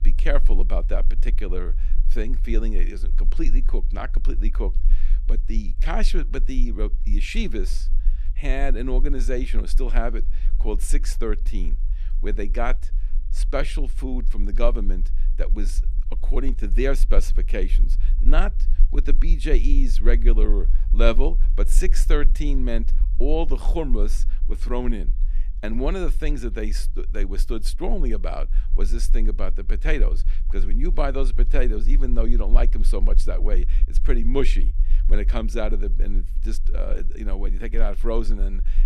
be careful about that particular thing, feeling it isn't completely cooked, not completely cooked. But the kashrut, but the, the yeshivas had an organization or still have it called Six Thirteen, where they got special food from the government that was according to their specifications not with the bje's regular level but 613 meant all the khumras were thrown in and one of the things that they they were stood strongly about was this thing about the potatoes, because when you buy those potatoes, even though you don't like them so much that way, it's pretty mushy when it comes out of the and just uh, you know when you take it out of frozen and